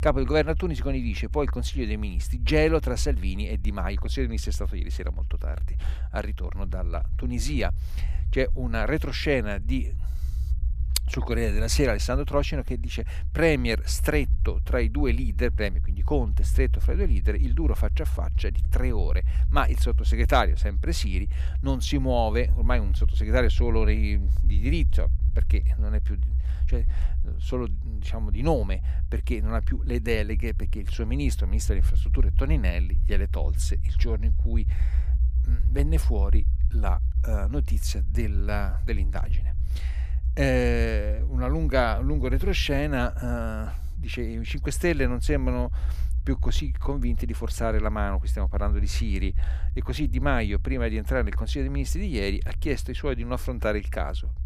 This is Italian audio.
capo del governo con i dice poi il consiglio dei ministri, gelo tra Salvini e Di Maio, il consiglio dei ministri è stato ieri sera molto tardi, al ritorno dalla Tunisia, c'è una retroscena di sul Corriere della Sera, Alessandro Trocino che dice premier stretto tra i due leader, premier, quindi conte stretto tra i due leader, il duro faccia a faccia di tre ore, ma il sottosegretario sempre Siri, non si muove ormai un sottosegretario solo di, di diritto perché non è più cioè, solo diciamo di nome perché non ha più le deleghe perché il suo ministro, il ministro delle infrastrutture Toninelli, gliele tolse il giorno in cui venne fuori la uh, notizia della, dell'indagine eh, una lunga lungo retroscena eh, dice i 5 Stelle non sembrano più così convinti di forzare la mano qui stiamo parlando di Siri e così Di Maio prima di entrare nel Consiglio dei Ministri di ieri ha chiesto ai suoi di non affrontare il caso